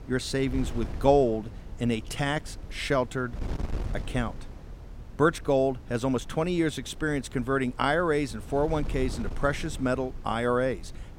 your savings with gold in a tax sheltered account. Birch Gold has almost 20 years' experience converting IRAs and 401ks into precious metal IRAs.